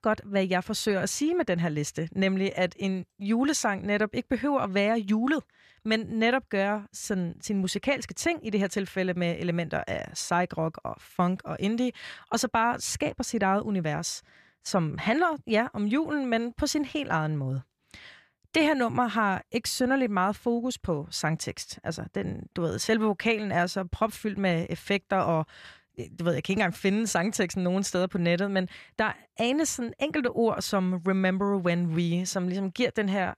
godt, hvad jeg forsøger at sige med den her liste. Nemlig, at en julesang netop ikke behøver at være julet, men netop gør sådan, sin musikalske ting i det her tilfælde med elementer af psych og funk og indie. Og så bare skaber sit eget univers, som handler ja, om julen, men på sin helt egen måde. Det her nummer har ikke sønderligt meget fokus på sangtekst. Altså, den, du ved, selve vokalen er så propfyldt med effekter og du ved, jeg kan ikke engang finde sangteksten nogen steder på nettet, men der er anes sådan enkelte ord som remember when we, som ligesom giver, den her,